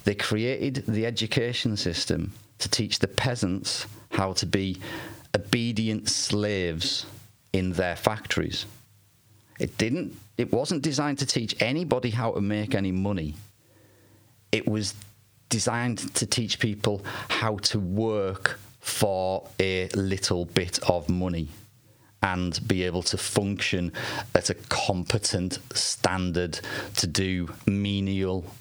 they created the education system to teach the peasants how to be obedient slaves in their factories. It didn't. It wasn't designed to teach anybody how to make any money. It was designed to teach people how to work for a little bit of money and be able to function at a competent standard to do menial